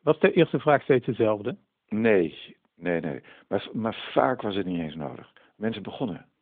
Was de eerste vraag steeds dezelfde? Nee, nee, nee. Maar, maar vaak was het niet eens nodig. Mensen begonnen.